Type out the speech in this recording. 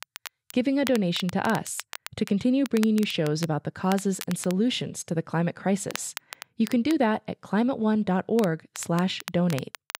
giving a donation to us to continue bringing you shows about the causes and solutions to the climate crisis you can do that at climateone.org slash donate